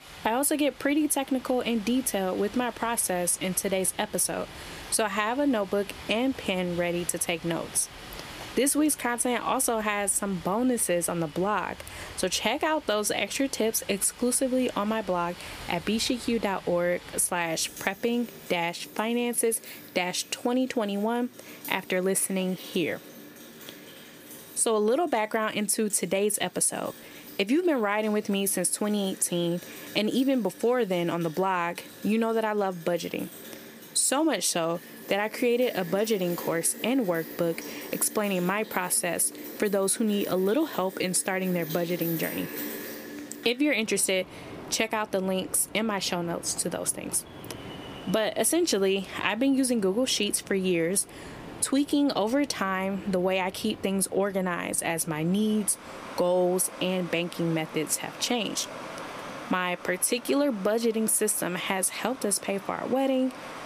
I also get pretty technical and detailed with my process in today's episode, so I have a notebook and pen ready to take notes. This week's content also has some bonuses on the blog, so check out those extra tips exclusively on my blog at bcq.org/prepping-finances-2021 after listening here. So a little background into today's episode: if you've been riding with me since 2018 and even before then on the blog, you know that I love budgeting so much so. That I created a budgeting course and workbook explaining my process for those who need a little help in starting their budgeting journey. If you're interested, check out the links in my show notes to those things. But essentially, I've been using Google Sheets for years, tweaking over time the way I keep things organized as my needs, goals, and banking methods have changed. My particular budgeting system has helped us pay for our wedding